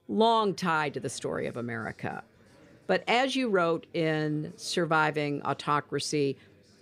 long tied to the story of America. But as you wrote in Surviving Autocracy,